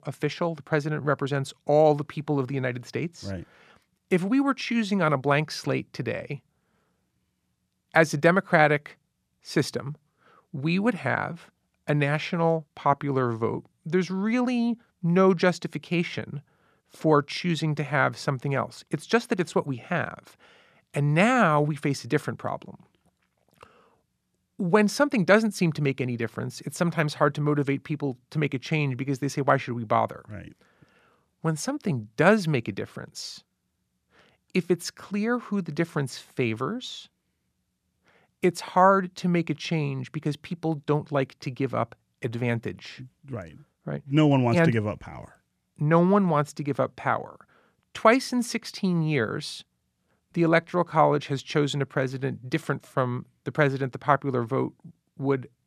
official. the president represents all the people of the united states. Right. If we were choosing on a blank slate today as a democratic system, we would have a national popular vote. There's really no justification for choosing to have something else. It's just that it's what we have. And now we face a different problem. When something doesn't seem to make any difference, it's sometimes hard to motivate people to make a change because they say, why should we bother? Right. When something does make a difference, if it's clear who the difference favors, it's hard to make a change because people don't like to give up advantage. Right. Right. No one wants and to give up power. No one wants to give up power. Twice in 16 years, the electoral college has chosen a president different from the president the popular vote would